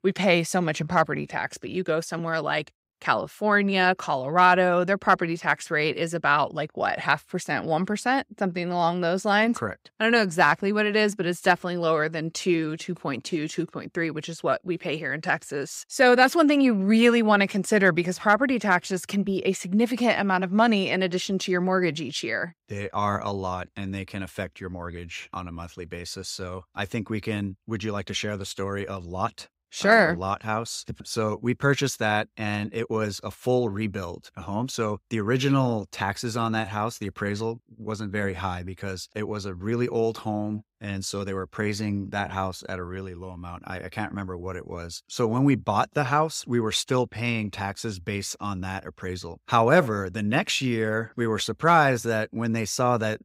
we pay so much in property tax but you go somewhere like California, Colorado, their property tax rate is about like what, half percent, 1%, something along those lines? Correct. I don't know exactly what it is, but it's definitely lower than 2, 2.2, 2.3, which is what we pay here in Texas. So that's one thing you really want to consider because property taxes can be a significant amount of money in addition to your mortgage each year. They are a lot and they can affect your mortgage on a monthly basis. So I think we can, would you like to share the story of Lot? sure a lot house so we purchased that and it was a full rebuild a home so the original taxes on that house the appraisal wasn't very high because it was a really old home and so they were appraising that house at a really low amount. I, I can't remember what it was. So when we bought the house, we were still paying taxes based on that appraisal. However, the next year, we were surprised that when they saw that